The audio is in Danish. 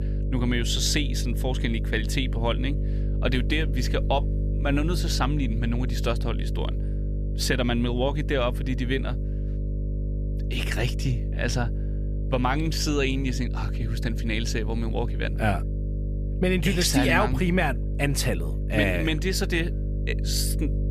nu kan man jo så se sådan forskellig kvalitet på holdene, Og det er jo der, vi skal op... Man er nødt til at sammenligne med nogle af de største hold i historien. Sætter man Milwaukee derop, fordi de vinder? Ikke rigtigt, altså... Hvor mange sidder egentlig og siger, okay, husker den finale hvor Milwaukee vandt. Ja. Men en dynasti er jo primært mange. antallet. Af... Men, men det er så det,